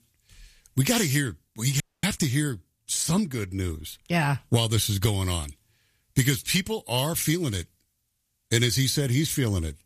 we got to hear. We have to hear some good news. Yeah. While this is going on, because people are feeling it, and as he said, he's feeling it.